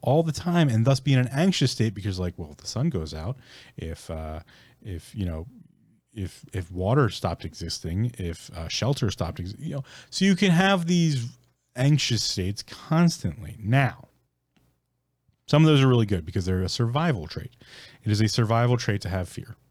all the time and thus be in an anxious state because like well if the sun goes out if, uh, if you know if, if water stopped existing if uh, shelter stopped exi- you know so you can have these anxious states constantly now some of those are really good because they're a survival trait it is a survival trait to have fear